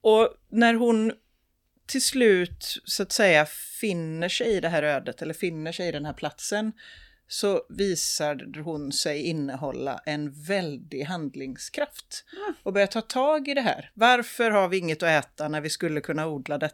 Och när hon till slut, så att säga, finner sig i det här ödet, eller finner sig i den här platsen, så visar hon sig innehålla en väldig handlingskraft och börja ta tag i det här. Varför har vi inget att äta när vi skulle kunna odla